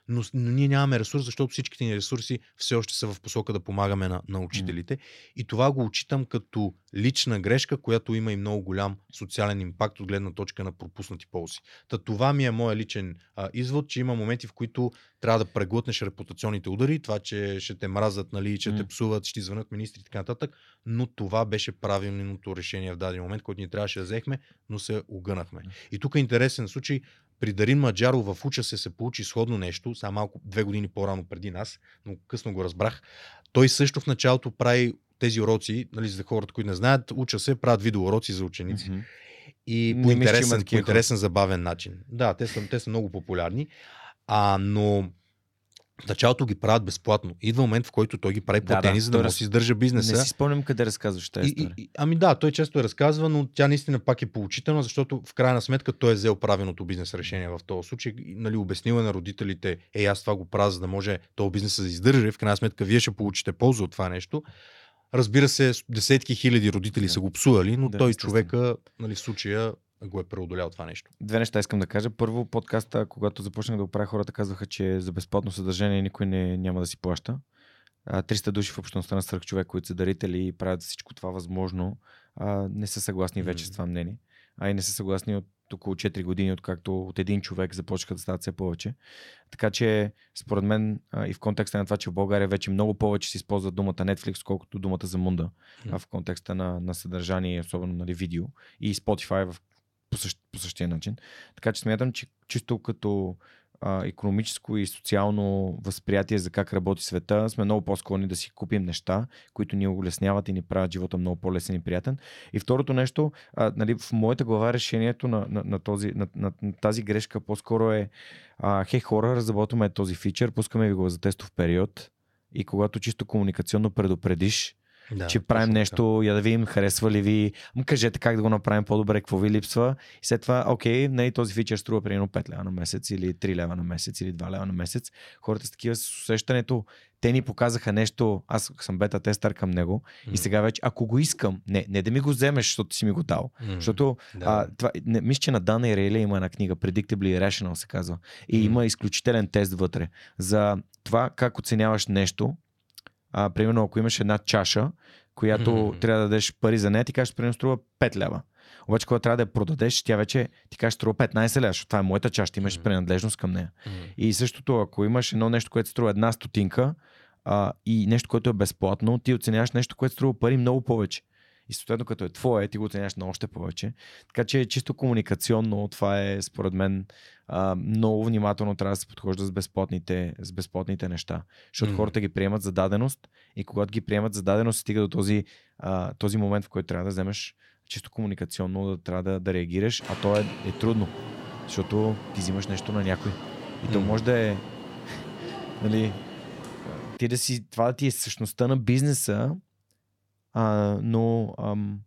но, но ние нямаме ресурс, защото всичките ни ресурси все още са в посока да помагаме на, на учителите. Mm. И това го очитам като лична грешка, която има и много голям социален импакт от гледна точка на пропуснати ползи. Та това ми е мой личен а, извод, че има моменти, в които трябва да преглътнеш репутационните удари, това, че ще те мразят, че нали, mm. те псуват, ще звънят министри и така нататък. Но това беше правилното решение в даден момент, което ни трябваше да взехме, но се огънахме. Mm. И тук е интересен случай. При Дарин Маджаров в уча се, се получи сходно нещо, само малко две години по-рано преди нас, но късно го разбрах. Той също в началото прави тези уроци, нали, за хората, които не знаят, уча се, правят видео уроци за ученици. Mm-hmm. И по интересен забавен начин. Да, те са, те са много популярни, а, но. Началото ги правят безплатно. Идва момент, в който той ги прави платени, да, да. за да си издържа бизнеса. Не си спомням къде разказваш. е и, и, и, Ами да, той често е разказва, но тя наистина пак е поучителна, защото, в крайна сметка, той е взел правилното бизнес решение mm. в този случай. Нали, обяснива на родителите: е, аз това го правя, за да може този бизнес да се издържа, в крайна сметка, вие ще получите полза от това нещо. Разбира се, десетки хиляди родители yeah. са го псували, но yeah. той да, човека нали, в случая го е преодолял това нещо две неща искам да кажа първо подкаста когато започнах да го правя хората казваха че за безплатно съдържание никой не няма да си плаща а, 300 души в общността на страх човек които са дарители и правят всичко това възможно а не са съгласни вече с това мнение а и не са съгласни от около 4 години откакто от един човек започнаха да стават все повече така че според мен а, и в контекста на това че в България вече много повече си използва думата Netflix колкото думата за мунда а в контекста на, на съдържание особено на ли, видео и Spotify в по същия, по същия начин. Така че смятам, че чисто като а, економическо и социално възприятие за как работи света, сме много по-склонни да си купим неща, които ни оголесняват и ни правят живота много по-лесен и приятен. И второто нещо, а, нали, в моята глава решението на, на, на, този, на, на, на тази грешка по-скоро е, а, Хе, хора, разработваме този фичър, пускаме ви го за тестов период и когато чисто комуникационно предупредиш, да, че правим така. нещо я да видим, харесва ли ви, кажете как да го направим по-добре, какво ви липсва. И след това, окей, не, и този фичър струва примерно 5 лева на месец или 3 лева на месец или 2 лева на месец. Хората с такива с усещането, те ни показаха нещо, аз съм бета тестър към него. М-м. И сега вече, ако го искам, не, не да ми го вземеш, защото си ми го дал. М-м. Защото, да. Мисля, че на Дана и Рейли има на книга, Predictable and се казва. М-м. И има изключителен тест вътре за това как оценяваш нещо. Uh, примерно, ако имаш една чаша, която mm-hmm. трябва да дадеш пари за нея, ти кажеш, че струва 5 лева. Обаче, когато трябва да я продадеш, тя вече ти каже, струва 15 лева, защото това е моята чаша, ти имаш mm-hmm. принадлежност към нея. Mm-hmm. И същото, ако имаш едно нещо, което струва една стотинка uh, и нещо, което е безплатно, ти оценяваш нещо, което струва пари много повече. И съответно, като е твое, ти го оценяваш на още повече. Така че, чисто комуникационно, това е, според мен, много внимателно трябва да се подхожда с безпотните, с безпотните неща. Защото mm-hmm. хората ги приемат за даденост. И когато ги приемат за даденост, стига до този, този момент, в който трябва да вземеш, чисто комуникационно, трябва да, да реагираш. А то е, е трудно. Защото ти взимаш нещо на някой. И то mm-hmm. може да е. нали, ти да си, това ти е същността на бизнеса а, но ам,